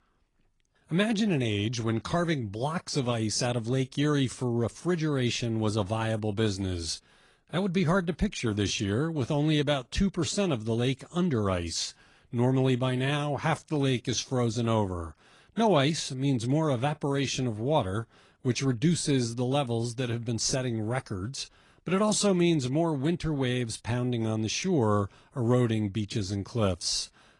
Imagine an age when carving blocks of ice out of Lake Erie for refrigeration was a viable business. That would be hard to picture this year, with only about 2% of the lake under ice. Normally, by now, half the lake is frozen over. No ice means more evaporation of water, which reduces the levels that have been setting records, but it also means more winter waves pounding on the shore, eroding beaches and cliffs.